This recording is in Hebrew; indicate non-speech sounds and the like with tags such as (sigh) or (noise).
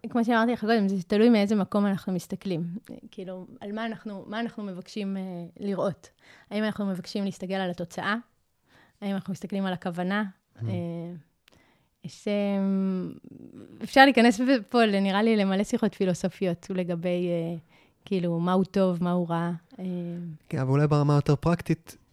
כמו שאמרתי לך קודם, זה תלוי מאיזה מקום אנחנו מסתכלים. (laughs) כאילו, על מה אנחנו, מה אנחנו מבקשים uh, לראות. האם אנחנו מבקשים להסתכל על התוצאה? האם אנחנו מסתכלים על הכוונה? Mm-hmm. Uh, ש... אפשר להיכנס בפה, נראה לי, למלא שיחות פילוסופיות לגבי, uh, כאילו, מה הוא טוב, מה הוא רע. Uh... כן, אבל אולי ברמה יותר פרקטית,